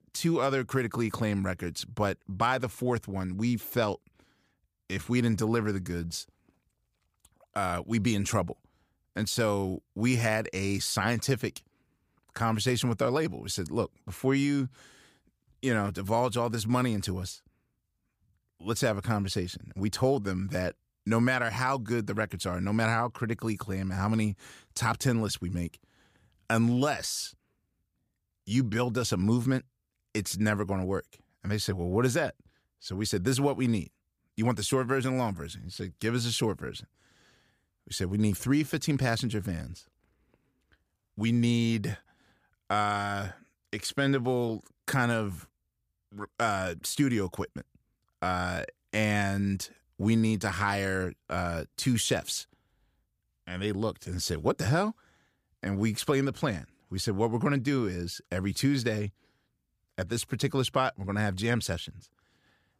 two other critically acclaimed records but by the fourth one we felt if we didn't deliver the goods uh, we'd be in trouble and so we had a scientific conversation with our label we said look before you you know, divulge all this money into us. Let's have a conversation. We told them that no matter how good the records are, no matter how critically acclaimed, how many top 10 lists we make, unless you build us a movement, it's never going to work. And they said, well, what is that? So we said, this is what we need. You want the short version, or the long version. He said, give us a short version. We said, we need three 15 passenger vans. We need, uh, expendable kind of, uh, studio equipment, uh, and we need to hire uh, two chefs. And they looked and said, What the hell? And we explained the plan. We said, What we're going to do is every Tuesday at this particular spot, we're going to have jam sessions.